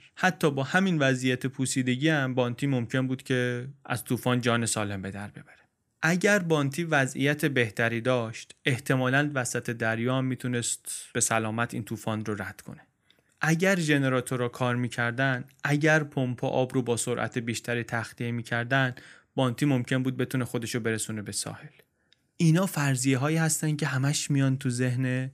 حتی با همین وضعیت پوسیدگی هم بانتی ممکن بود که از طوفان جان سالم به در ببره اگر بانتی وضعیت بهتری داشت احتمالاً وسط دریا هم می تونست به سلامت این طوفان رو رد کنه اگر جنراتور کار می کردن، اگر پمپ آب رو با سرعت بیشتری تخلیه می کردن، بانتی ممکن بود بتونه خودش رو برسونه به ساحل. اینا فرضیه هایی هستن که همش میان تو ذهن